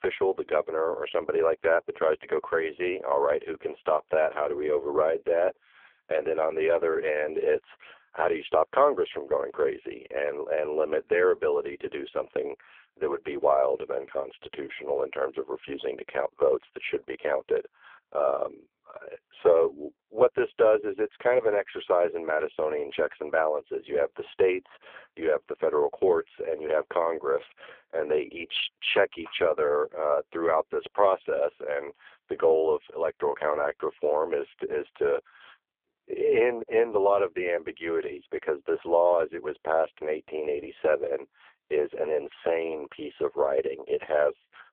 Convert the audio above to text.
the governor or somebody like that that tries to go crazy all right who can stop that how do we override that and then on the other end it's how do you stop congress from going crazy and and limit their ability to do something that would be wild and unconstitutional in terms of refusing to count votes that should be counted um, so what this does is it's kind of an exercise in Madisonian checks and balances. You have the states, you have the federal courts, and you have Congress, and they each check each other uh, throughout this process. And the goal of Electoral Count Act reform is to, is to end, end a lot of the ambiguities because this law, as it was passed in 1887, is an insane piece of writing. It has